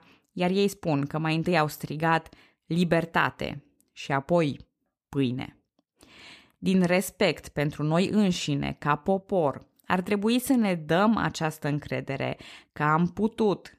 Iar ei spun că mai întâi au strigat libertate și apoi pâine. Din respect pentru noi înșine, ca popor, ar trebui să ne dăm această încredere că am putut,